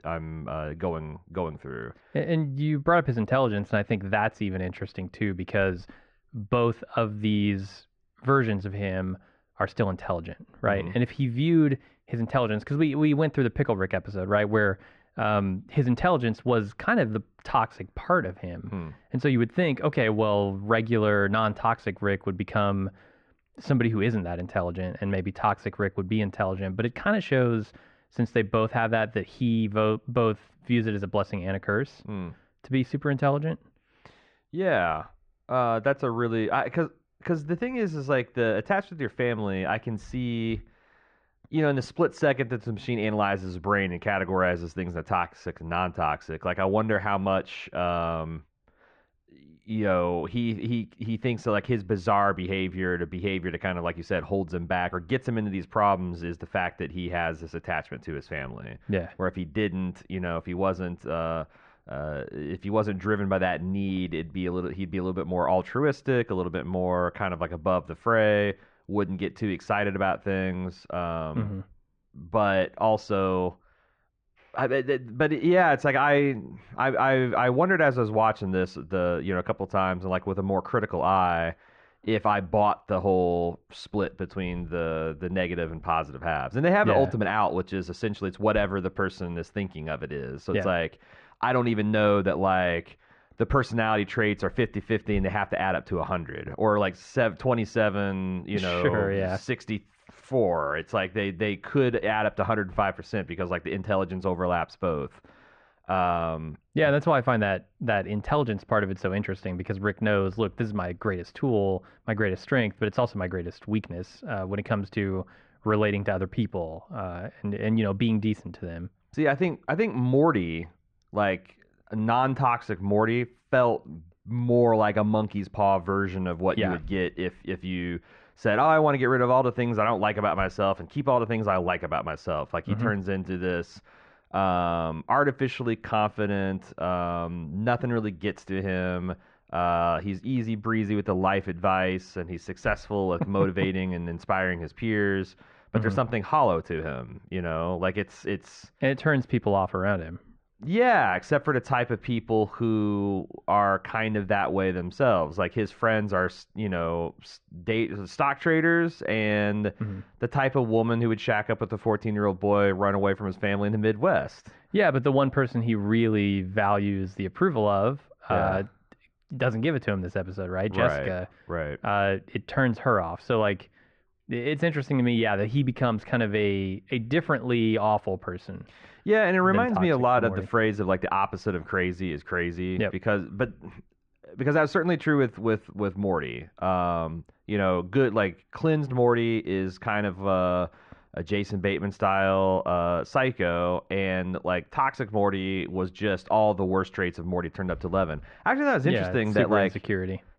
I'm I'm uh, going going through. And you brought up his intelligence, and I think that's even interesting too because both of these versions of him are still intelligent, right? Mm-hmm. And if he viewed his intelligence, because we we went through the Pickle Rick episode, right, where. Um, His intelligence was kind of the toxic part of him. Hmm. And so you would think, okay, well, regular, non toxic Rick would become somebody who isn't that intelligent, and maybe toxic Rick would be intelligent. But it kind of shows, since they both have that, that he vo- both views it as a blessing and a curse hmm. to be super intelligent. Yeah. Uh, that's a really. Because cause the thing is, is like the attached with your family, I can see. You know, in the split second that the machine analyzes his brain and categorizes things as toxic and non-toxic, like I wonder how much, um, you know, he he he thinks that like his bizarre behavior, the behavior that kind of like you said, holds him back or gets him into these problems, is the fact that he has this attachment to his family. Yeah. Where if he didn't, you know, if he wasn't, uh, uh, if he wasn't driven by that need, it'd be a little, he'd be a little bit more altruistic, a little bit more kind of like above the fray wouldn't get too excited about things um mm-hmm. but also I, but, but yeah it's like i i i wondered as i was watching this the you know a couple of times and like with a more critical eye if i bought the whole split between the the negative and positive halves and they have the yeah. ultimate out which is essentially it's whatever the person is thinking of it is so it's yeah. like i don't even know that like the personality traits are 50-50 and they have to add up to hundred, or like 27, you know, sure, yeah. sixty four. It's like they they could add up to one hundred five percent because like the intelligence overlaps both. Um, yeah, that's why I find that that intelligence part of it so interesting because Rick knows. Look, this is my greatest tool, my greatest strength, but it's also my greatest weakness uh, when it comes to relating to other people uh, and and you know being decent to them. See, I think I think Morty like non toxic Morty felt more like a monkey's paw version of what yeah. you would get if if you said, Oh, I want to get rid of all the things I don't like about myself and keep all the things I like about myself. Like he mm-hmm. turns into this um artificially confident, um, nothing really gets to him. Uh he's easy breezy with the life advice and he's successful with motivating and inspiring his peers. But mm-hmm. there's something hollow to him, you know? Like it's it's And it turns people off around him. Yeah, except for the type of people who are kind of that way themselves. Like his friends are, you know, date, stock traders and mm-hmm. the type of woman who would shack up with a 14 year old boy, run away from his family in the Midwest. Yeah, but the one person he really values the approval of yeah. uh, doesn't give it to him this episode, right? Jessica. Right. right. Uh, it turns her off. So, like, it's interesting to me yeah that he becomes kind of a, a differently awful person yeah and it reminds me a lot of the phrase of like the opposite of crazy is crazy yeah because but because that's certainly true with with with morty um you know good like cleansed morty is kind of uh a Jason Bateman style uh psycho and like toxic Morty was just all the worst traits of Morty turned up to 11. Actually, that was interesting yeah, that like security